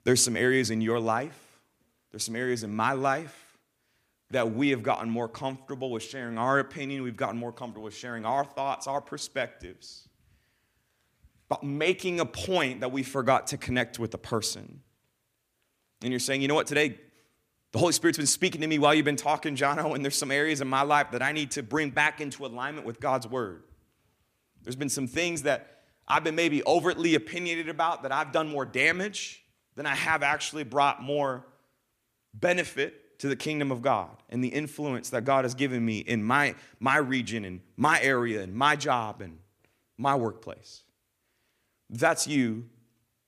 there's some areas in your life there's some areas in my life that we have gotten more comfortable with sharing our opinion we've gotten more comfortable with sharing our thoughts our perspectives but making a point that we forgot to connect with a person and you're saying you know what today the Holy Spirit's been speaking to me while you've been talking, John. Oh, and there's some areas in my life that I need to bring back into alignment with God's word. There's been some things that I've been maybe overtly opinionated about that I've done more damage than I have actually brought more benefit to the kingdom of God and the influence that God has given me in my, my region and my area and my job and my workplace. If that's you.